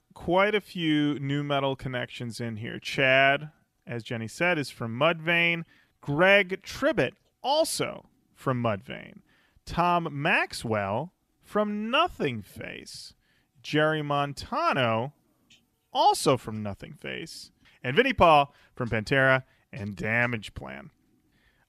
quite a few new metal connections in here chad as jenny said is from mudvayne greg tribbett also from mudvayne tom maxwell from nothing face jerry montano also from nothing face and vinnie paul from pantera and damage plan